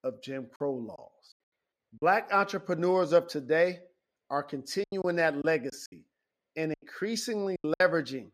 of Jim Crow laws. Black entrepreneurs of today are continuing that legacy and increasingly leveraging.